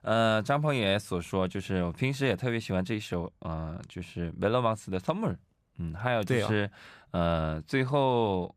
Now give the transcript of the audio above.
呃，张鹏也所说，就是我平时也特别喜欢这一首，呃，就是《m e l o m o n c e 的《Summer》，嗯，还有就是、啊，呃，最后